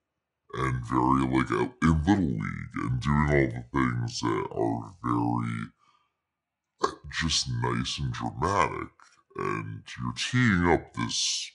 and very like in little league and doing all the things that are very just nice and dramatic and you're teeing up this